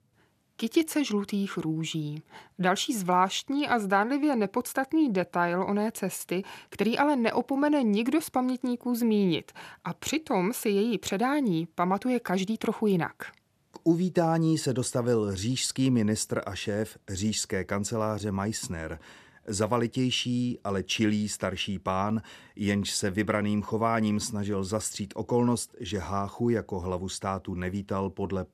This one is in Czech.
Kytice žlutých růží. Další zvláštní a zdánlivě nepodstatný detail oné cesty, který ale neopomene nikdo z pamětníků zmínit. A přitom si její předání pamatuje každý trochu jinak. K uvítání se dostavil řížský ministr a šéf řížské kanceláře Meissner, zavalitější, ale čilý starší pán, jenž se vybraným chováním snažil zastřít okolnost, že háchu jako hlavu státu nevítal podle